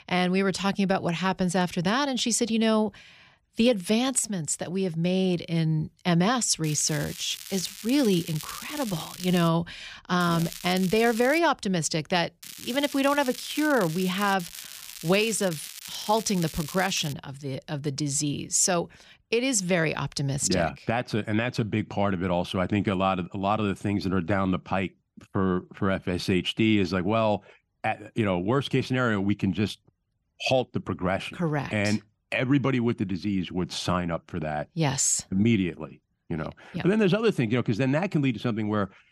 And we were talking about what happens after that. And she said, you know, the advancements that we have made in MS research is really incredible, you know. Um, yeah. And they are very optimistic that even if we don't have a cure, we have. Ways of halting the progression of the of the disease, so it is very optimistic. Yeah, that's a and that's a big part of it. Also, I think a lot of a lot of the things that are down the pike for, for FSHD is like, well, at, you know, worst case scenario, we can just halt the progression. Correct. And everybody with the disease would sign up for that. Yes. Immediately, you know, yeah. but then there's other things, you know, because then that can lead to something where.